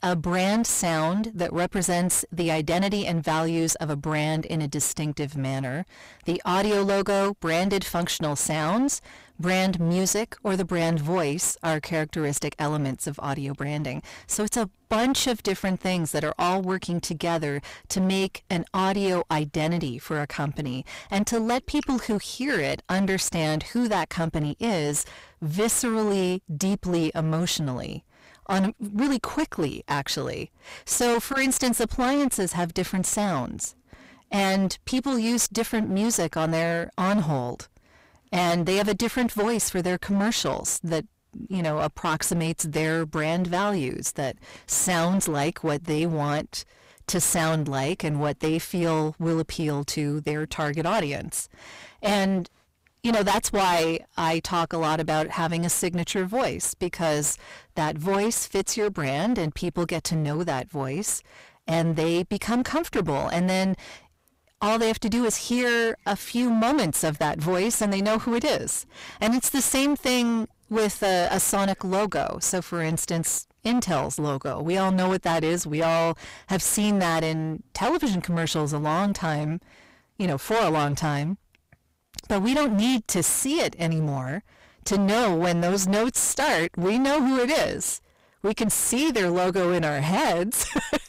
a brand sound that represents the identity and values of a brand in a distinctive manner. The audio logo, branded functional sounds brand music or the brand voice are characteristic elements of audio branding so it's a bunch of different things that are all working together to make an audio identity for a company and to let people who hear it understand who that company is viscerally deeply emotionally on really quickly actually so for instance appliances have different sounds and people use different music on their on hold and they have a different voice for their commercials that, you know, approximates their brand values, that sounds like what they want to sound like and what they feel will appeal to their target audience. And, you know, that's why I talk a lot about having a signature voice because that voice fits your brand and people get to know that voice and they become comfortable. And then, all they have to do is hear a few moments of that voice and they know who it is and it's the same thing with a, a sonic logo so for instance Intel's logo we all know what that is we all have seen that in television commercials a long time you know for a long time but we don't need to see it anymore to know when those notes start we know who it is we can see their logo in our heads.